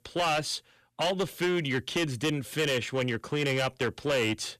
plus all the food your kids didn't finish when you're cleaning up their plates,